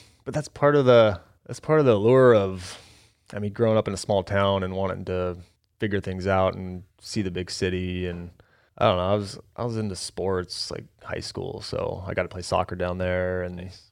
But that's part of the that's part of the lure of, I mean, growing up in a small town and wanting to figure things out and see the big city and I don't know I was I was into sports like high school so I got to play soccer down there and nice. I